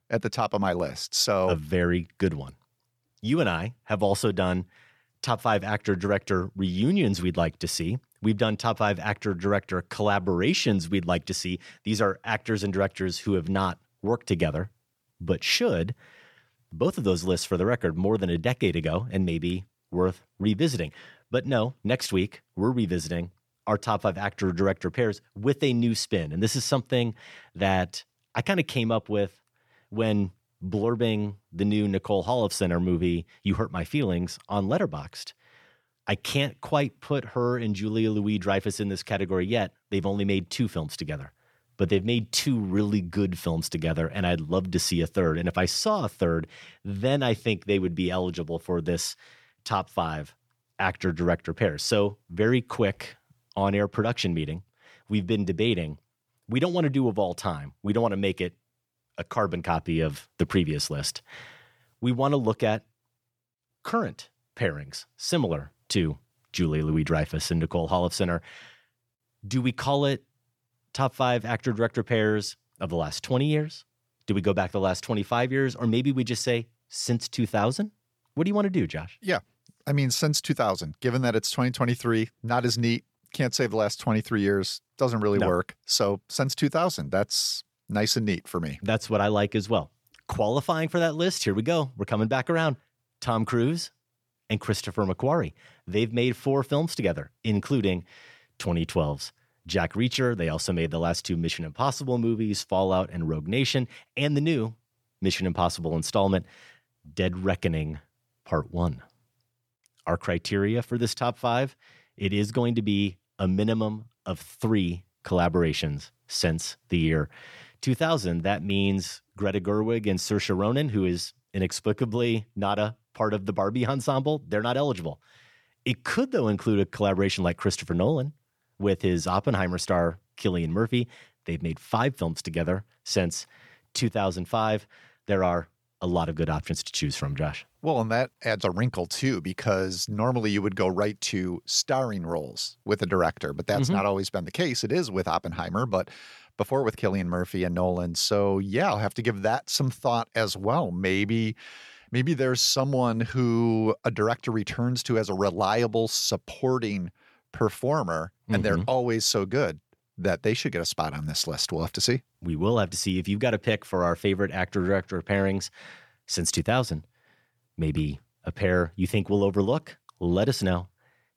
at the top of my list. So, a very good one. You and I have also done top five actor director reunions we'd like to see we've done top five actor director collaborations we'd like to see these are actors and directors who have not worked together but should both of those lists for the record more than a decade ago and maybe worth revisiting but no next week we're revisiting our top five actor director pairs with a new spin and this is something that i kind of came up with when blurbing the new nicole hollifcenter movie you hurt my feelings on letterboxed i can't quite put her and julia louis-dreyfus in this category yet. they've only made two films together, but they've made two really good films together, and i'd love to see a third. and if i saw a third, then i think they would be eligible for this top five actor-director pair. so, very quick on-air production meeting. we've been debating. we don't want to do of all time. we don't want to make it a carbon copy of the previous list. we want to look at current pairings, similar. To Julie Louis Dreyfus and Nicole Hall of Center. Do we call it top five actor director pairs of the last 20 years? Do we go back the last 25 years? Or maybe we just say since 2000? What do you want to do, Josh? Yeah. I mean, since 2000, given that it's 2023, not as neat. Can't say the last 23 years. Doesn't really no. work. So, since 2000, that's nice and neat for me. That's what I like as well. Qualifying for that list, here we go. We're coming back around. Tom Cruise and Christopher McQuarrie. They've made 4 films together, including 2012's Jack Reacher. They also made the last two Mission Impossible movies, Fallout and Rogue Nation, and the new Mission Impossible installment Dead Reckoning Part 1. Our criteria for this top 5, it is going to be a minimum of 3 collaborations since the year 2000. That means Greta Gerwig and Saoirse Ronan who is inexplicably not a Part of the Barbie ensemble, they're not eligible. It could, though, include a collaboration like Christopher Nolan with his Oppenheimer star Killian Murphy. They've made five films together since 2005. There are a lot of good options to choose from, Josh. Well, and that adds a wrinkle too, because normally you would go right to starring roles with a director, but that's mm-hmm. not always been the case. It is with Oppenheimer, but before with Killian Murphy and Nolan. So yeah, I'll have to give that some thought as well. Maybe. Maybe there's someone who a director returns to as a reliable, supporting performer, and mm-hmm. they're always so good that they should get a spot on this list. We'll have to see. We will have to see. If you've got a pick for our favorite actor director pairings since 2000, maybe a pair you think we'll overlook, let us know.